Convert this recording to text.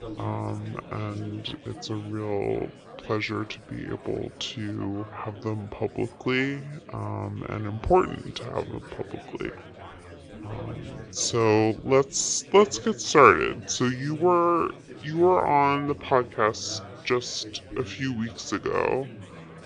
um, and it's a real pleasure to be able to have them publicly um, and important to have them publicly. Um, so let's let's get started. So you were you were on the podcast just a few weeks ago